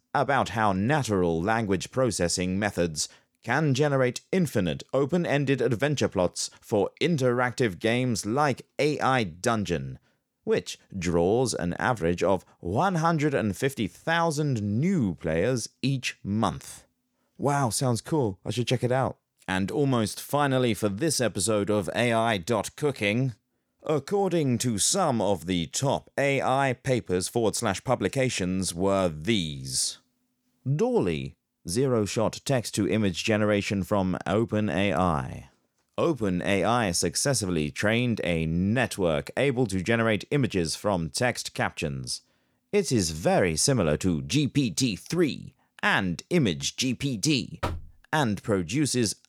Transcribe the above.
about how natural language processing methods can generate infinite open ended adventure plots for interactive games like AI Dungeon, which draws an average of 150,000 new players each month. Wow, sounds cool. I should check it out and almost finally for this episode of ai.cooking according to some of the top ai papers forward slash publications were these e zero-shot text to image generation from openai openai successfully trained a network able to generate images from text captions it is very similar to gpt-3 and image gpt and produces